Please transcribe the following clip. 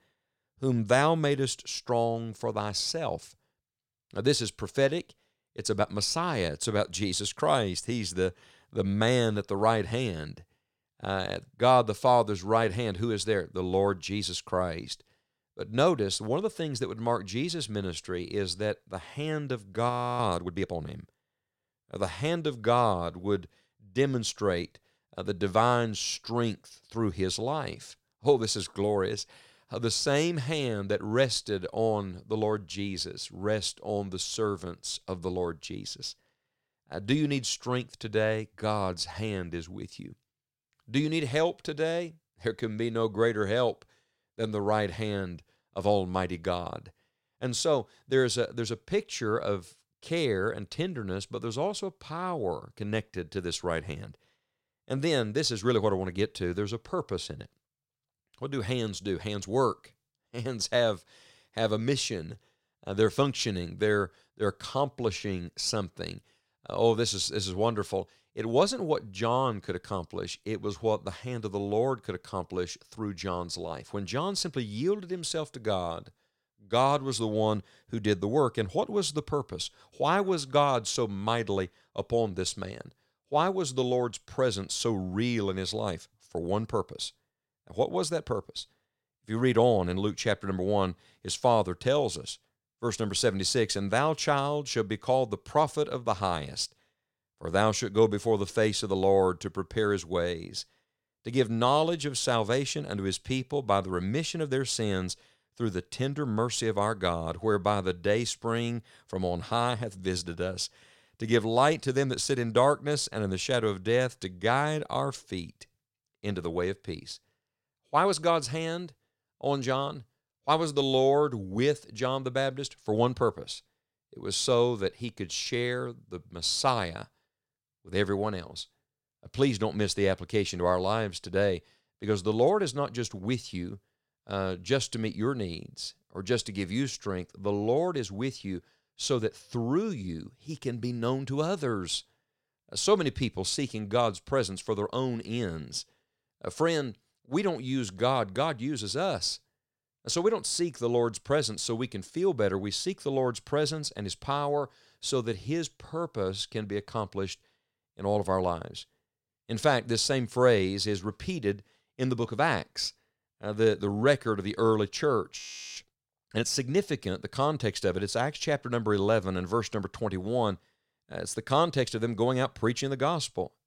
whom thou madest strong for thyself now this is prophetic it's about messiah it's about jesus christ he's the the man at the right hand uh, god the father's right hand who is there the lord jesus christ. but notice one of the things that would mark jesus ministry is that the hand of god would be upon him now, the hand of god would demonstrate uh, the divine strength through his life oh this is glorious. Uh, the same hand that rested on the lord jesus rest on the servants of the lord jesus uh, do you need strength today god's hand is with you do you need help today there can be no greater help than the right hand of almighty god. and so there's a there's a picture of care and tenderness but there's also a power connected to this right hand and then this is really what i want to get to there's a purpose in it what do hands do hands work hands have have a mission uh, they're functioning they're they're accomplishing something uh, oh this is this is wonderful it wasn't what john could accomplish it was what the hand of the lord could accomplish through john's life. when john simply yielded himself to god god was the one who did the work and what was the purpose why was god so mightily upon this man why was the lord's presence so real in his life for one purpose what was that purpose if you read on in luke chapter number one his father tells us verse number seventy six and thou child shall be called the prophet of the highest for thou shalt go before the face of the lord to prepare his ways to give knowledge of salvation unto his people by the remission of their sins through the tender mercy of our god whereby the day spring from on high hath visited us to give light to them that sit in darkness and in the shadow of death to guide our feet into the way of peace. Why was God's hand on John? Why was the Lord with John the Baptist? For one purpose it was so that he could share the Messiah with everyone else. Please don't miss the application to our lives today because the Lord is not just with you uh, just to meet your needs or just to give you strength. The Lord is with you so that through you he can be known to others. Uh, so many people seeking God's presence for their own ends. A friend, we don't use god god uses us so we don't seek the lord's presence so we can feel better we seek the lord's presence and his power so that his purpose can be accomplished in all of our lives in fact this same phrase is repeated in the book of acts uh, the, the record of the early church and it's significant the context of it it's acts chapter number 11 and verse number 21 uh, it's the context of them going out preaching the gospel